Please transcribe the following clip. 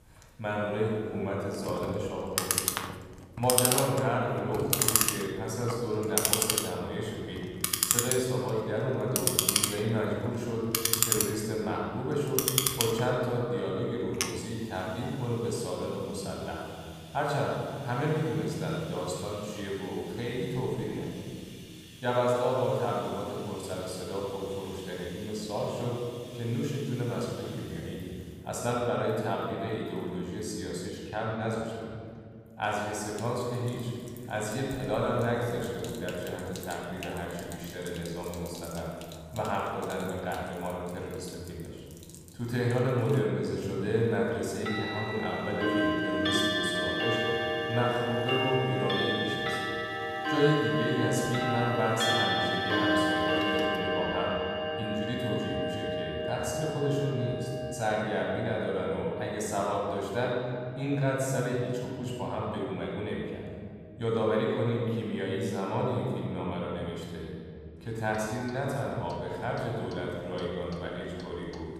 مامورای حکومت ظالم شاه بکشین. ماجرا اینقدر لخت بود که پس از دور نخست نمایش فیلم صدای ساواک در اومد و کیمیایی مجبور شد تروریست محبوبش رو با چند تا دیالوگ روحوزی تبدیل کنه به سارق مسلح. هرچند همه می داستان چیه و خیلی توفیری نکرد. گوزنا با تبلیغات پرسر و صدا پرفروشترین فیلم سال شد که نوش جون مسعود کیمیایی اصلا برای تبلیغ ایدئولوژی سیاسیش کم نذاشته بود. از یه سکانس که هیچ از یه پلانم نگذشته بود در جهت تخریب هرچی بیشتر نظام مستقر و حق دادن به قهرمان و تروریست فیلمش. تو تهران مدرنیزه شده مدرسه ای که همون اول فیلم تروریست میره سراغش، مخروبه و ویرانه بیش نیست. جای دیگه ای از فیلم من هم بحث همیشگی همسایه های یه خونه با هم اینجوری توجیح میشه که تقصیر خودشون نیست. سرگرمی ندارن و اگه سواد داشتن اینقدر سر هیچ و پوچ با هم بگو مگو نمی کردن. یاداوری کنیم کیمیایی زمان این فیلم نامه رو نوشته که تحصیل نه تنها به خرج دولت رایگان و اجباری بود